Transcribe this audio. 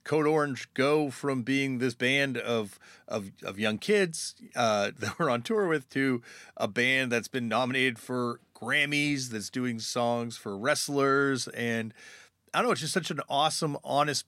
Code Orange go from being this band of of, of young kids uh, that we're on tour with to a band that's been nominated for Grammys that's doing songs for wrestlers and I don't know it's just such an awesome honest